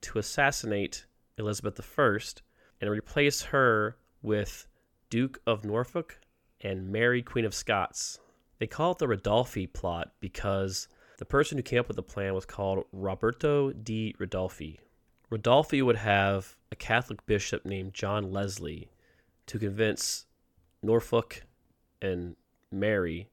to assassinate Elizabeth I and replace her with Duke of Norfolk and Mary Queen of Scots. They call it the Ridolfi plot because the person who came up with the plan was called Roberto di Ridolfi. Ridolfi would have a Catholic bishop named John Leslie to convince Norfolk and Mary